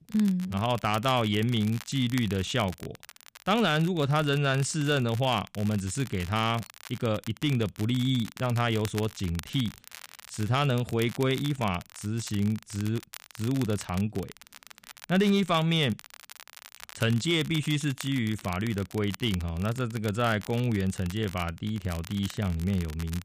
，嗯，然后达到严明纪律的效果。当然，如果他仍然适任的话，我们只是给他一个一定的不利益，让他有所警惕，使他能回归依法执行职职务的常轨。那另一方面，惩戒必须是基于法律的规定，哈。那这这个在《公务员惩戒法》第一条第一项里面有明